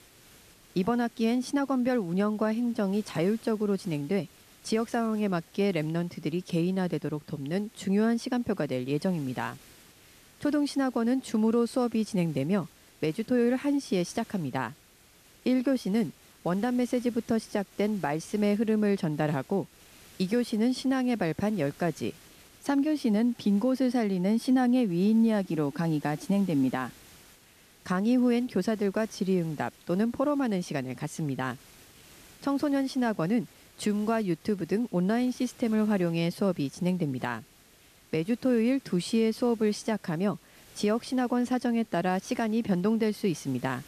이번 학기엔 신학원별 운영과 행정이 자율적으로 진행돼, 지역 상황에 맞게 랩런트들이 개인화되도록 돕는 중요한 시간표가 될 예정입니다. 초등신학원은 줌으로 수업이 진행되며 매주 토요일 1시에 시작합니다. 1교시는 원단 메시지부터 시작된 말씀의 흐름을 전달하고 2교시는 신앙의 발판 10가지, 3교시는 빈 곳을 살리는 신앙의 위인 이야기로 강의가 진행됩니다. 강의 후엔 교사들과 질의응답 또는 포럼하는 시간을 갖습니다. 청소년 신학원은 줌과 유튜브 등 온라인 시스템을 활용해 수업이 진행됩니다. 매주 토요일 2시에 수업을 시작하며 지역 신학원 사정에 따라 시간이 변동될 수 있습니다.